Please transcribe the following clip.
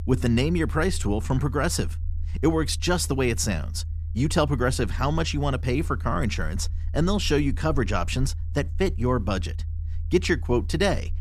with the Name Your Price tool from Progressive. It works just the way it sounds. You tell Progressive how much you want to pay for car insurance, and they'll show you coverage options that fit your budget. Get your quote today